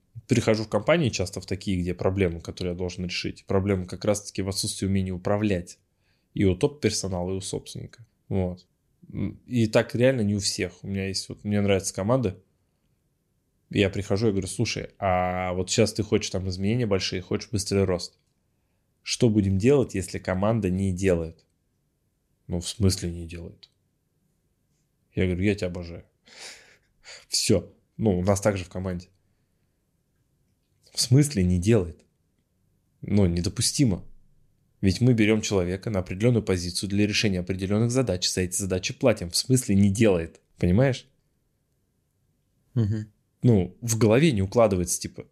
прихожу в компании часто в такие, где проблемы, которые я должен решить. Проблемы как раз-таки в отсутствии умения управлять и у топ-персонала, и у собственника. Вот. И так реально не у всех. У меня есть, вот мне нравится команда. Я прихожу и говорю, слушай, а вот сейчас ты хочешь там изменения большие, хочешь быстрый рост. Что будем делать, если команда не делает? Ну, в смысле не делает? Я говорю, я тебя обожаю. Все. Ну, у нас также в команде. В смысле не делает? Ну, недопустимо. Ведь мы берем человека на определенную позицию для решения определенных задач. За эти задачи платим. В смысле не делает. Понимаешь? Угу. Ну, в голове не укладывается, типа,